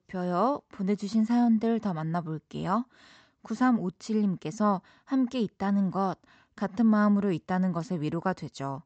보내주신 사연들 더 만나 볼게요. 9357님께서 함께 있다는 것, 같은 마음으로 있다는 것에 위로가 되죠.